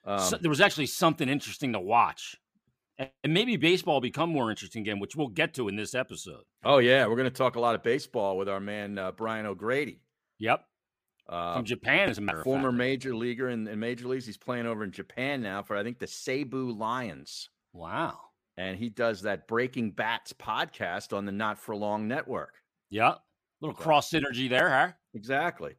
um, so there was actually something interesting to watch. And maybe baseball will become more interesting again, which we'll get to in this episode. Oh, yeah. We're going to talk a lot of baseball with our man, uh, Brian O'Grady. Yep. Uh, from japan as a matter of fact former major leaguer in, in major leagues he's playing over in japan now for i think the cebu lions wow and he does that breaking bats podcast on the not for long network yeah a little okay. cross synergy there huh exactly